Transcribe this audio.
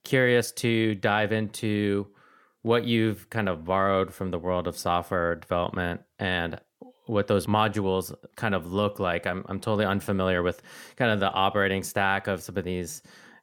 curious to dive into what you've kind of borrowed from the world of software development and what those modules kind of look like. I'm I'm totally unfamiliar with kind of the operating stack of some of these